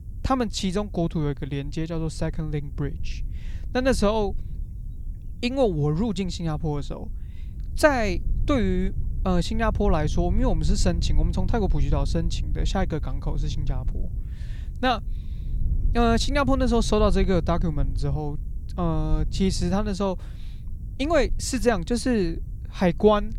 他们其中国土有一个连接叫做 Second Link Bridge。那那时候，因为我入境新加坡的时候，在对于呃新加坡来说，因为我们是申请，我们从泰国普吉岛申请的，下一个港口是新加坡。那呃，新加坡那时候收到这个 document 之后，呃，其实他那时候，因为是这样，就是海关